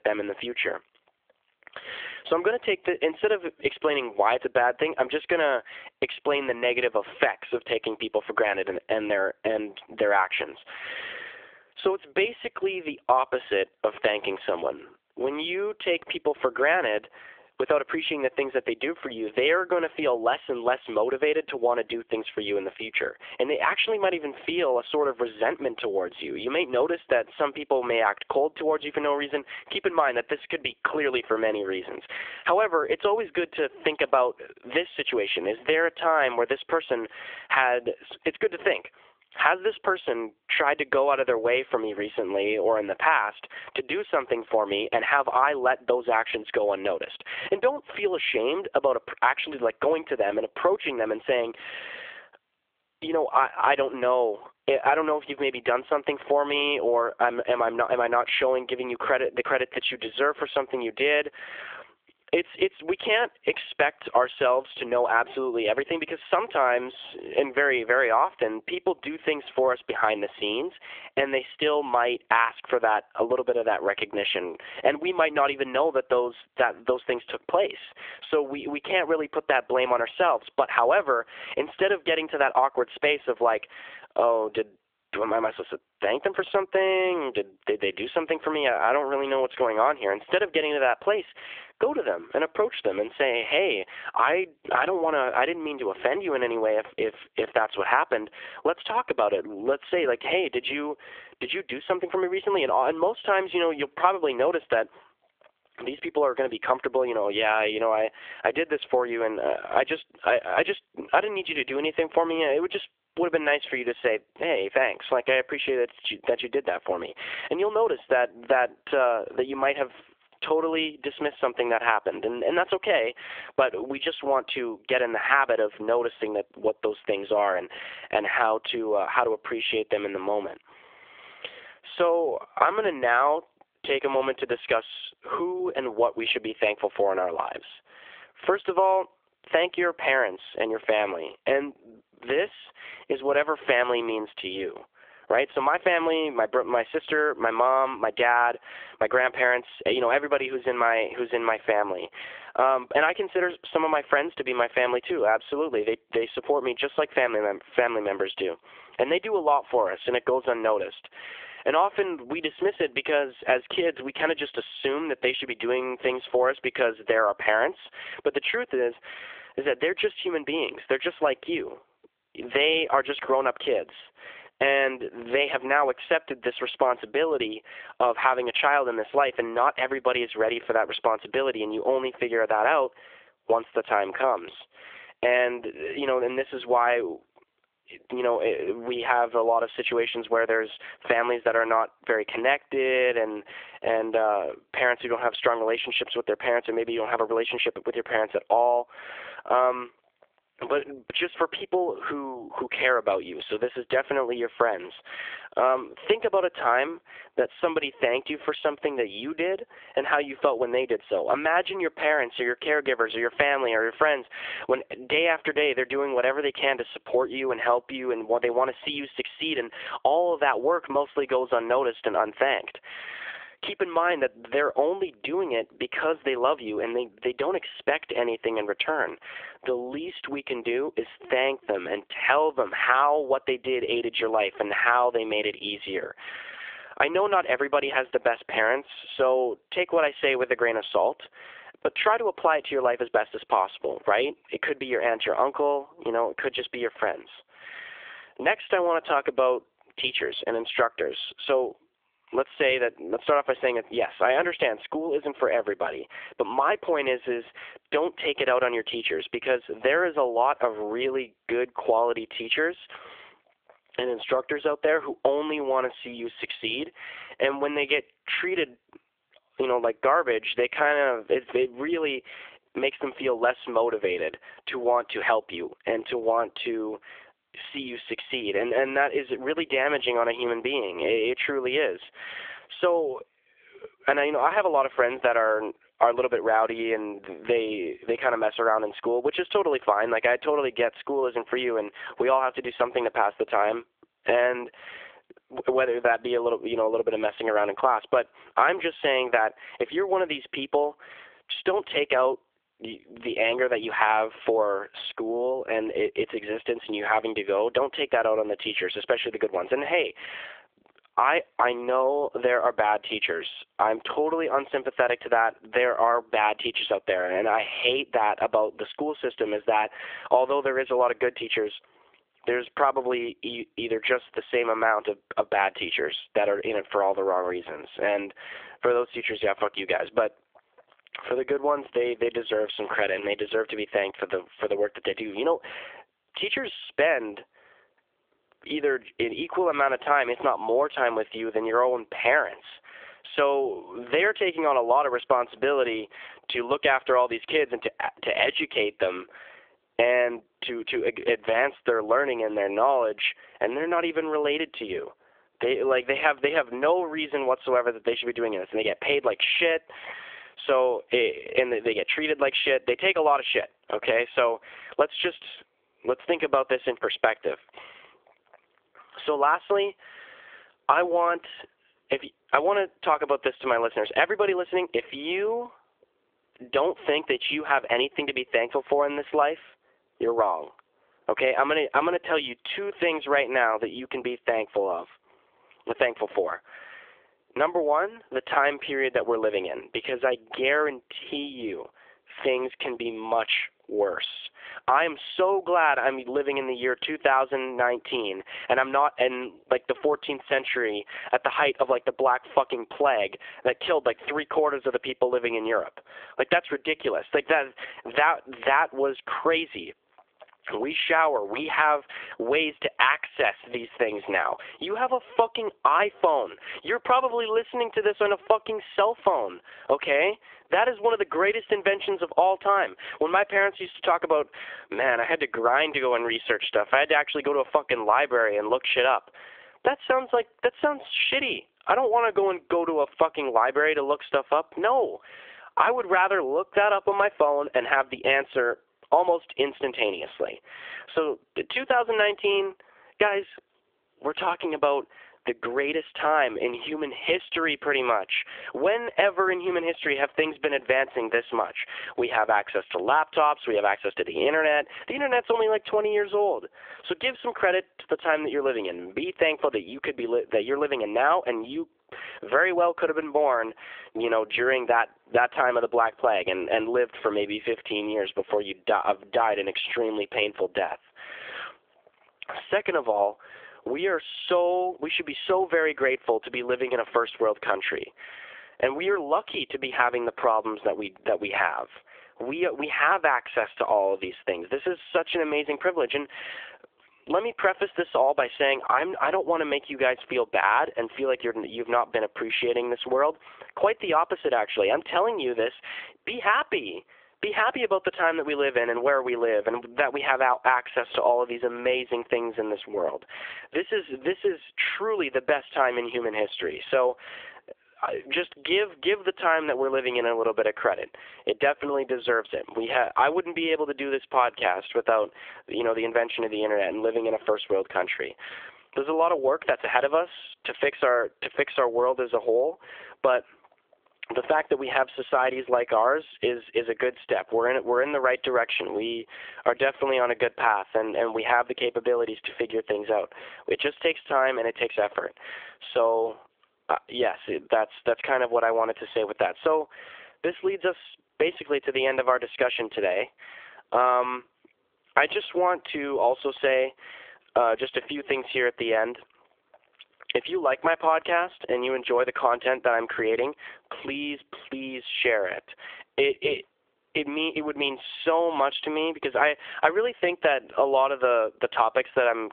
them in the future. So I'm gonna take the instead of explaining why it's a bad thing, I'm just gonna explain the negative effects of taking people for granted and, and their and their actions. So, it's basically the opposite of thanking someone. When you take people for granted without appreciating the things that they do for you, they are going to feel less and less motivated to want to do things for you in the future. And they actually might even feel a sort of resentment towards you. You may notice that some people may act cold towards you for no reason. Keep in mind that this could be clearly for many reasons. However, it's always good to think about this situation. Is there a time where this person had, it's good to think. Has this person tried to go out of their way for me recently or in the past to do something for me, and have I let those actions go unnoticed? And don't feel ashamed about actually like going to them and approaching them and saying, "You know, I, I don't know. I don't know if you've maybe done something for me, or am am I not am I not showing giving you credit the credit that you deserve for something you did?" It's it's we can't expect ourselves to know absolutely everything because sometimes and very very often people do things for us behind the scenes and they still might ask for that a little bit of that recognition and we might not even know that those that those things took place so we we can't really put that blame on ourselves but however instead of getting to that awkward space of like oh did am I supposed to thank them for something did did they do something for me I don't really know what's going on here instead of getting to that place go to them and approach them and say hey I, I don't want to I didn't mean to offend you in any way if, if, if that's what happened let's talk about it let's say like hey did you did you do something for me recently and and most times you know you'll probably notice that these people are gonna be comfortable you know yeah you know I I did this for you and I just I, I just I didn't need you to do anything for me it would just would have been nice for you to say hey thanks like I appreciate that you that you did that for me and you'll notice that that uh, that you might have totally dismiss something that happened and, and that's okay but we just want to get in the habit of noticing that what those things are and and how to uh, how to appreciate them in the moment. So I'm gonna now take a moment to discuss who and what we should be thankful for in our lives. first of all, thank your parents and your family and this is whatever family means to you right so my family my br- my sister, my mom, my dad, my grandparents, you know, everybody who's in my who's in my family, um, and I consider some of my friends to be my family too. Absolutely, they they support me just like family mem- family members do, and they do a lot for us, and it goes unnoticed. And often we dismiss it because, as kids, we kind of just assume that they should be doing things for us because they're our parents. But the truth is, is that they're just human beings. They're just like you. They are just grown up kids, and they have now accepted this responsibility of having a child in this life and not everybody is ready for that responsibility and you only figure that out once the time comes and you know and this is why you know we have a lot of situations where there's families that are not very connected and and uh, parents who don't have strong relationships with their parents or maybe you don't have a relationship with your parents at all um but just for people who who care about you so this is definitely your friends um think about a time that somebody thanked you for something that you did and how you felt when they did so. Imagine your parents or your caregivers or your family or your friends when day after day they're doing whatever they can to support you and help you and they wanna see you succeed and all of that work mostly goes unnoticed and unthanked. Keep in mind that they're only doing it because they love you and they, they don't expect anything in return. The least we can do is thank them and tell them how what they did aided your life and how they made it easier. I know not everybody has the best parents, so take what I say with a grain of salt, but try to apply it to your life as best as possible, right? It could be your aunt, your uncle, you know, it could just be your friends. Next, I want to talk about teachers and instructors. So, let's say that let's start off by saying that yes, I understand school isn't for everybody, but my point is is don't take it out on your teachers because there is a lot of really good quality teachers. And instructors out there who only want to see you succeed, and when they get treated, you know, like garbage, they kind of it, it really makes them feel less motivated to want to help you and to want to see you succeed, and and that is really damaging on a human being. It, it truly is. So, and I, you know, I have a lot of friends that are. Are a little bit rowdy and they they kind of mess around in school, which is totally fine. Like I totally get school isn't for you, and we all have to do something to pass the time. And whether that be a little you know a little bit of messing around in class, but I'm just saying that if you're one of these people, just don't take out the anger that you have for school and its existence and you having to go. Don't take that out on the teachers, especially the good ones. And hey. I, I know there are bad teachers. I'm totally unsympathetic to that. There are bad teachers out there and I hate that about the school system is that although there is a lot of good teachers, there's probably e- either just the same amount of, of bad teachers that are in it for all the wrong reasons. And for those teachers, yeah, fuck you guys. But for the good ones, they they deserve some credit and they deserve to be thanked for the for the work that they do. You know, teachers spend either an equal amount of time if not more time with you than your own parents. So they're taking on a lot of responsibility to look after all these kids and to to educate them and to to a- advance their learning and their knowledge and they're not even related to you. They like they have they have no reason whatsoever that they should be doing this and they get paid like shit. So it, and they get treated like shit. They take a lot of shit, okay? So let's just let's think about this in perspective so lastly i want if i want to talk about this to my listeners everybody listening if you don't think that you have anything to be thankful for in this life you're wrong okay I'm gonna, I'm gonna tell you two things right now that you can be thankful of thankful for number one the time period that we're living in because i guarantee you things can be much worse I am so glad I'm living in the year 2019 and I'm not in like the 14th century at the height of like the black fucking plague that killed like 3 quarters of the people living in Europe. Like that's ridiculous. Like that that that was crazy. We shower, we have ways to access these things now. You have a fucking iPhone. You're probably listening to this on a fucking cell phone, okay? That is one of the greatest inventions of all time. When my parents used to talk about Man, I had to grind to go and research stuff. I had to actually go to a fucking library and look shit up. That sounds like, that sounds shitty. I don't want to go and go to a fucking library to look stuff up. No. I would rather look that up on my phone and have the answer almost instantaneously. So, 2019, guys, we're talking about. The greatest time in human history, pretty much. Whenever in human history have things been advancing this much? We have access to laptops. We have access to the internet. The internet's only like twenty years old. So give some credit to the time that you're living in. Be thankful that you could be li- that you're living in now, and you very well could have been born, you know, during that, that time of the Black Plague, and, and lived for maybe fifteen years before you died died an extremely painful death. Second of all. We are so we should be so very grateful to be living in a first world country. And we are lucky to be having the problems that we that we have. We we have access to all of these things. This is such an amazing privilege. And let me preface this all by saying I'm, I don't want to make you guys feel bad and feel like you're, you've not been appreciating this world. Quite the opposite, actually. I'm telling you this. Be happy. Be happy about the time that we live in and where we live and that we have out access to all of these amazing things in this world. This is this is truly the best time in human history. So just give give the time that we're living in a little bit of credit. It definitely deserves it. We ha- I wouldn't be able to do this podcast without you know, the invention of the internet and living in a first-world country. There's a lot of work that's ahead of us to fix our to fix our world as a whole, but the fact that we have societies like ours is is a good step. We're in, we're in the right direction. We are definitely on a good path and, and we have the capabilities to figure things out. It just takes time and it takes effort. So, uh, yes, that's, that's kind of what I wanted to say with that. So, this leads us basically to the end of our discussion today. Um, I just want to also say uh, just a few things here at the end. If you like my podcast and you enjoy the content that I'm creating, please please share it it it it, mean, it would mean so much to me because i, I really think that a lot of the, the topics that i'm